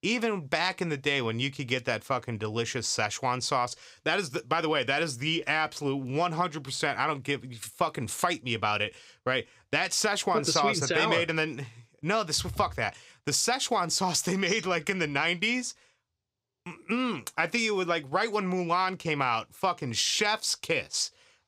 Even back in the day when you could get that fucking delicious Szechuan sauce, that is. The, by the way, that is the absolute one hundred percent. I don't give you fucking fight me about it, right? That Szechuan sauce that they made and then no this fuck that the szechuan sauce they made like in the 90s mm, i think it was like right when mulan came out fucking chef's kiss